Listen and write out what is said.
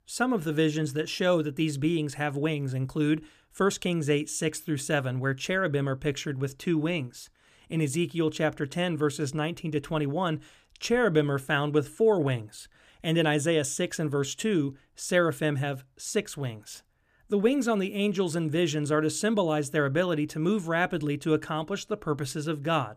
some of the visions that show that these beings have wings include 1 kings 8 6-7 where cherubim are pictured with two wings in ezekiel chapter 10 verses 19-21 to 21, cherubim are found with four wings. And in Isaiah six and verse two, seraphim have six wings. The wings on the angels and visions are to symbolize their ability to move rapidly to accomplish the purposes of God.